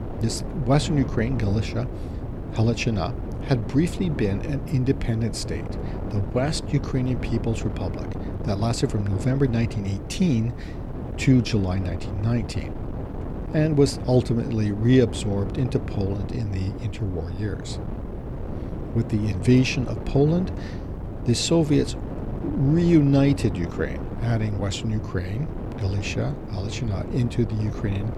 this Western Ukraine Galicia Halychyna had briefly been an independent state, the West Ukrainian People's Republic, that lasted from November 1918 to July 1919, and was ultimately reabsorbed into Poland in the interwar years. With the invasion of Poland, the Soviets reunited Ukraine, adding Western Ukraine Galicia, I'll let you know, into the Ukrainian